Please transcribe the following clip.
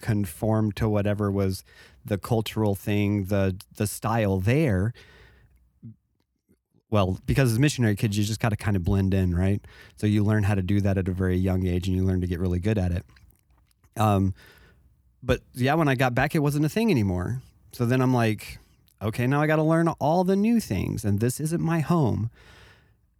conform to whatever was the cultural thing, the the style there. Well, because as missionary kids, you just got to kind of blend in, right? So you learn how to do that at a very young age and you learn to get really good at it. Um, but yeah, when I got back it wasn't a thing anymore. So then I'm like, Okay, now I got to learn all the new things, and this isn't my home.